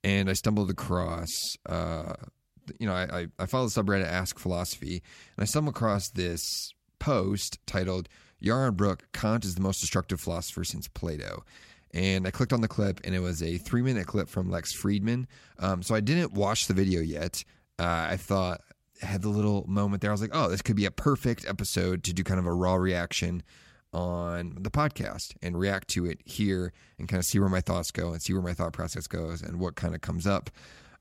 and I stumbled across, uh, you know, I, I, I follow the subreddit Ask Philosophy, and I stumbled across this post titled, Yaron Brook, Kant is the most destructive philosopher since Plato. And I clicked on the clip, and it was a three-minute clip from Lex Friedman. Um, so I didn't watch the video yet. Uh, I thought had the little moment there. I was like, oh, this could be a perfect episode to do kind of a raw reaction on the podcast and react to it here and kind of see where my thoughts go and see where my thought process goes and what kind of comes up.